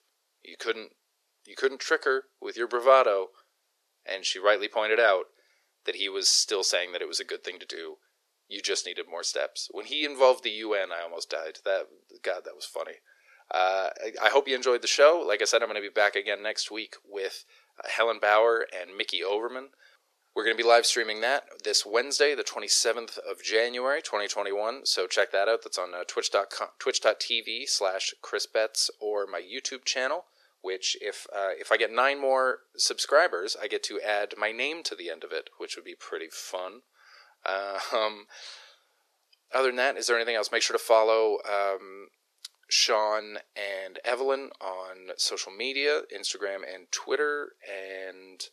you couldn't you couldn't trick her with your bravado and she rightly pointed out that he was still saying that it was a good thing to do. You just needed more steps. When he involved the UN, I almost died. That God, that was funny. Uh, I hope you enjoyed the show. Like I said, I'm going to be back again next week with Helen Bauer and Mickey Overman. We're going to be live streaming that this Wednesday, the 27th of January, 2021. So check that out. That's on uh, Twitch.com, Twitch.tv/ChrisBets, or my YouTube channel. Which if uh, if I get nine more subscribers, I get to add my name to the end of it, which would be pretty fun. Uh, um other than that is there anything else make sure to follow um, sean and evelyn on social media instagram and twitter and